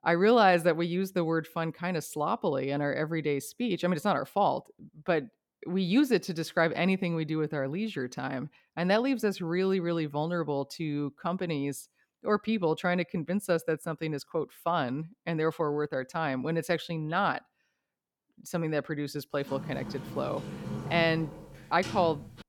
i realized that we use the word fun kind of sloppily in our everyday speech i mean it's not our fault but we use it to describe anything we do with our leisure time and that leaves us really really vulnerable to companies or people trying to convince us that something is quote fun and therefore worth our time when it's actually not something that produces playful connected flow and I call